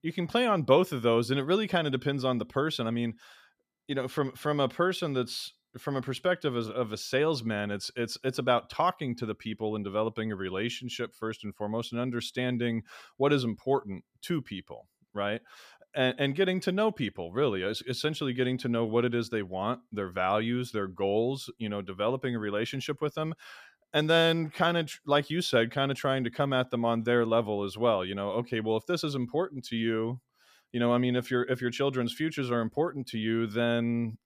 you can play on both of those, and it really kind of depends on the person. I mean, you know, from from a person that's from a perspective of a salesman it's it's it's about talking to the people and developing a relationship first and foremost and understanding what is important to people right and and getting to know people really it's essentially getting to know what it is they want their values their goals you know developing a relationship with them and then kind of tr- like you said kind of trying to come at them on their level as well you know okay well if this is important to you you know i mean if your if your children's futures are important to you then